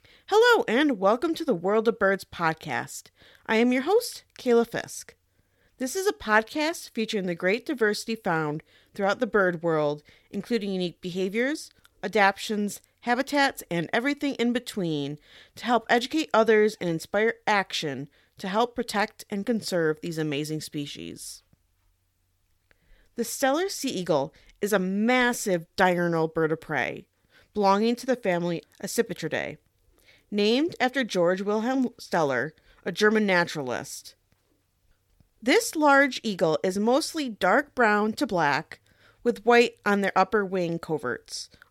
Hello, and welcome to the World of Birds podcast. I am your host, Kayla Fisk. This is a podcast featuring the great diversity found throughout the bird world, including unique behaviors, adaptions, habitats, and everything in between to help educate others and inspire action to help protect and conserve these amazing species. The stellar sea eagle is a massive diurnal bird of prey belonging to the family Accipitridae. Named after George Wilhelm Steller, a German naturalist. This large eagle is mostly dark brown to black with white on their upper wing coverts,